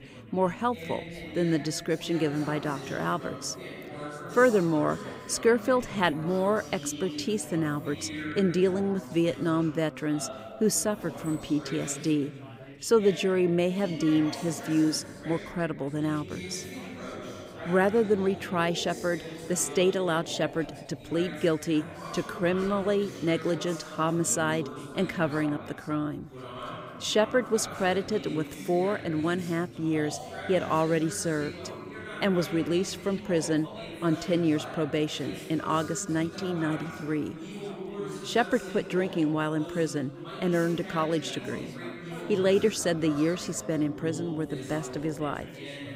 more helpful than the description given by Dr. Alberts. Furthermore, Scherfield had more expertise than Alberts in dealing with Vietnam veterans who suffered from PTSD, so the jury may have deemed his views more credible than Alberts. Rather than retry Shepard, the state allowed Shepard to plead guilty to criminally negligent homicide and covering up the crime. Shepard was credited with four and one half years he had already served and was released from prison on 10 years probation in August 1993. Shepard quit drinking while in prison and earned a college degree. He later said the years he spent in prison were the best of his life.